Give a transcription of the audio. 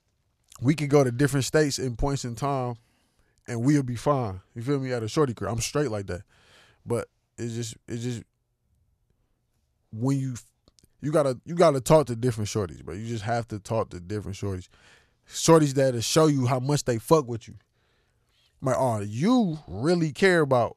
we can go to different states in points in time and we'll be fine you feel me at a shorty crib i'm straight like that but it's just it's just when you you gotta you gotta talk to different shorties, but you just have to talk to different shorties, shorties that will show you how much they fuck with you. My like, oh, you really care about